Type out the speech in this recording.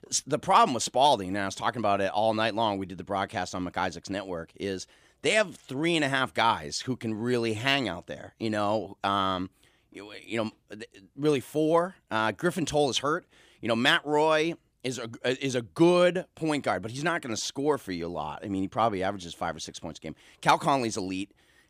the problem with Spalding, and I was talking about it all night long. We did the broadcast on McIsaac's network. Is they have three and a half guys who can really hang out there, you know, um, you know, really four. Uh, Griffin Toll is hurt. You know, Matt Roy is a, is a good point guard, but he's not going to score for you a lot. I mean, he probably averages five or six points a game. Cal Conley's elite.